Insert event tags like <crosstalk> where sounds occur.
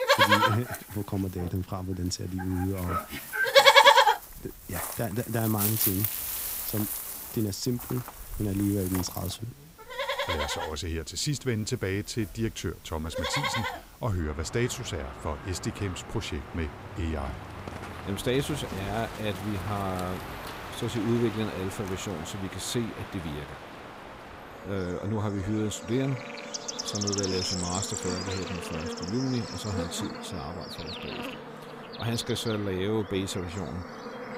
Fordi, <laughs> hvor kommer dataen fra? Hvordan ser de ud? Ja, der, der, der er mange ting, som den er simpel, men alligevel den er og lad os så også her til sidst vende tilbage til direktør Thomas Mathisen og høre, hvad status er for SDKs projekt med AI. Jamen, status er, at vi har så at sige, udviklet en alfa-version, så vi kan se, at det virker. Og nu har vi hyret en studerende, som er ved at lave sin master her den 1. juni, og så har han tid til at arbejde for os bagefter. Og han skal så lave beta-versionen